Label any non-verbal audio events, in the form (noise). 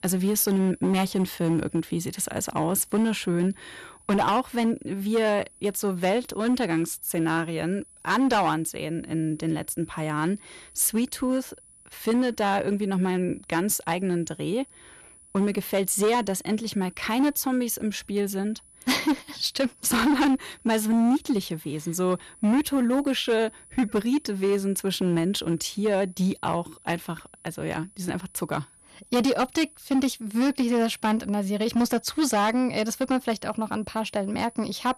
Also wie es so in einem Märchenfilm irgendwie sieht das alles aus, wunderschön. Und auch wenn wir jetzt so Weltuntergangsszenarien andauernd sehen in den letzten paar Jahren, Sweet Tooth findet da irgendwie noch meinen einen ganz eigenen Dreh. Und mir gefällt sehr, dass endlich mal keine Zombies im Spiel sind. (laughs) Stimmt, sondern mal so niedliche Wesen, so mythologische Hybridwesen zwischen Mensch und Tier, die auch einfach, also ja, die sind einfach Zucker. Ja, die Optik finde ich wirklich sehr, sehr spannend in der Serie. Ich muss dazu sagen, das wird man vielleicht auch noch an ein paar Stellen merken. Ich